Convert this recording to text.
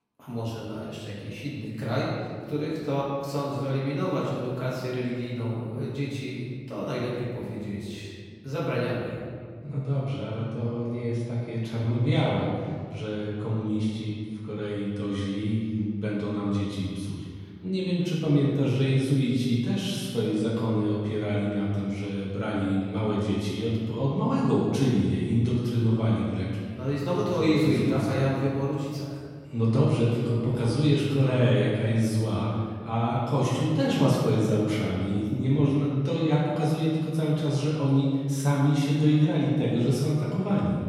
a może na jeszcze jakiś inny kraj, w których to chcąc wyeliminować edukację religijną dzieci, to najlepiej powiedzieć zabraniamy im. No dobrze, ale to nie jest takie czarno-białe, że komuniści w Korei to źli, będą nam dzieci psuć. Nie wiem, czy pamiętasz, że jezuici też swoje zakony opierali na tym, że brali małe dzieci i od, od małego uczyli je, indoktrynowali wręcz. No i znowu to o jezuitach, a ja mówię o rodzicach. No dobrze, tylko pokazujesz Koreę, jaka jest zła, a Kościół też ma swoje załuszami. Nie można to ja pokazuję tylko cały czas, że oni sami się doigrali tego, że są atakowani.